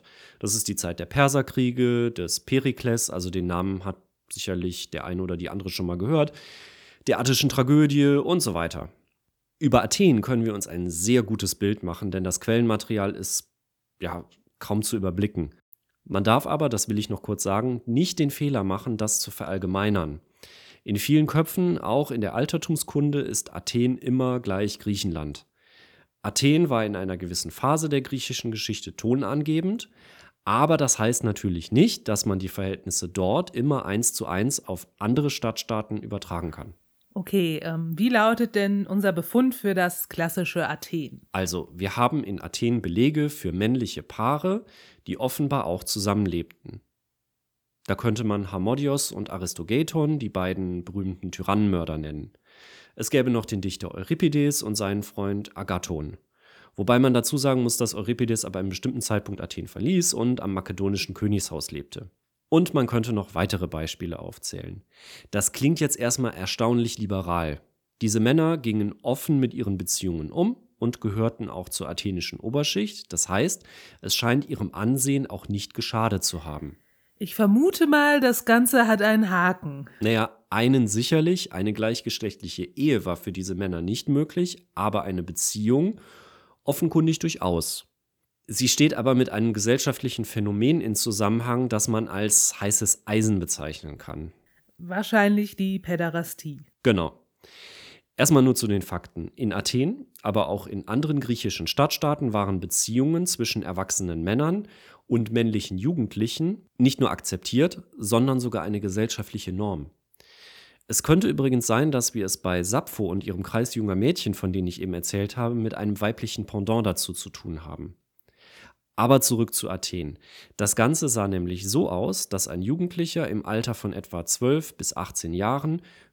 Das ist die Zeit der Perserkriege, des Perikles, also den Namen hat sicherlich der eine oder die andere schon mal gehört, der attischen Tragödie und so weiter. Über Athen können wir uns ein sehr gutes Bild machen, denn das Quellenmaterial ist ja kaum zu überblicken. Man darf aber, das will ich noch kurz sagen, nicht den Fehler machen, das zu verallgemeinern. In vielen Köpfen, auch in der Altertumskunde, ist Athen immer gleich Griechenland. Athen war in einer gewissen Phase der griechischen Geschichte tonangebend. Aber das heißt natürlich nicht, dass man die Verhältnisse dort immer eins zu eins auf andere Stadtstaaten übertragen kann. Okay, ähm, wie lautet denn unser Befund für das klassische Athen? Also, wir haben in Athen Belege für männliche Paare, die offenbar auch zusammenlebten. Da könnte man Harmodios und Aristogeton, die beiden berühmten Tyrannenmörder, nennen. Es gäbe noch den Dichter Euripides und seinen Freund Agathon. Wobei man dazu sagen muss, dass Euripides aber einen bestimmten Zeitpunkt Athen verließ und am makedonischen Königshaus lebte. Und man könnte noch weitere Beispiele aufzählen. Das klingt jetzt erstmal erstaunlich liberal. Diese Männer gingen offen mit ihren Beziehungen um und gehörten auch zur athenischen Oberschicht. Das heißt, es scheint ihrem Ansehen auch nicht geschadet zu haben. Ich vermute mal, das Ganze hat einen Haken. Naja. Einen sicherlich, eine gleichgeschlechtliche Ehe war für diese Männer nicht möglich, aber eine Beziehung offenkundig durchaus. Sie steht aber mit einem gesellschaftlichen Phänomen in Zusammenhang, das man als heißes Eisen bezeichnen kann. Wahrscheinlich die Päderastie. Genau. Erstmal nur zu den Fakten. In Athen, aber auch in anderen griechischen Stadtstaaten waren Beziehungen zwischen erwachsenen Männern und männlichen Jugendlichen nicht nur akzeptiert, sondern sogar eine gesellschaftliche Norm. Es könnte übrigens sein, dass wir es bei Sappho und ihrem Kreis junger Mädchen, von denen ich eben erzählt habe, mit einem weiblichen Pendant dazu zu tun haben. Aber zurück zu Athen. Das Ganze sah nämlich so aus, dass ein Jugendlicher im Alter von etwa 12 bis 18 Jahren